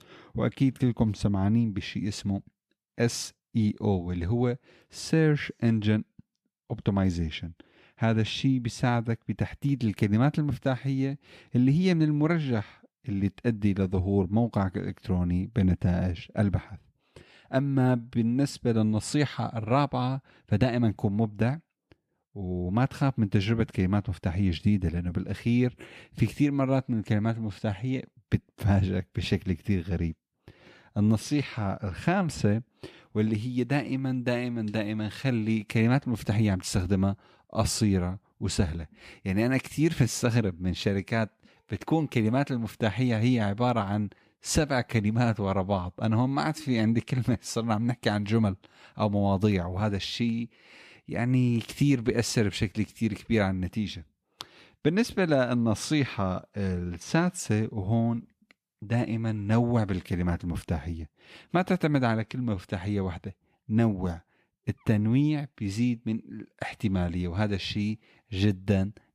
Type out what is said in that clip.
وأكيد كلكم سمعانين بشيء اسمه SEO اللي هو Search Engine Optimization هذا الشيء بيساعدك بتحديد الكلمات المفتاحية اللي هي من المرجح اللي تؤدي لظهور موقعك الإلكتروني بنتائج البحث أما بالنسبة للنصيحة الرابعة فدائما كن مبدع وما تخاف من تجربة كلمات مفتاحية جديدة لأنه بالأخير في كثير مرات من الكلمات المفتاحية بتفاجئك بشكل كثير غريب النصيحة الخامسة واللي هي دائما دائما دائما خلي كلمات المفتاحية عم تستخدمها قصيرة وسهلة يعني أنا كثير في من شركات بتكون كلمات المفتاحية هي عبارة عن سبع كلمات وراء بعض أنا هم ما عاد في عندي كلمة صرنا عم نحكي عن جمل أو مواضيع وهذا الشيء يعني كثير بيأثر بشكل كثير كبير على النتيجة بالنسبة للنصيحة السادسة وهون دائما نوع بالكلمات المفتاحية ما تعتمد على كلمة مفتاحية واحدة نوع التنويع بيزيد من الاحتمالية وهذا الشيء جدا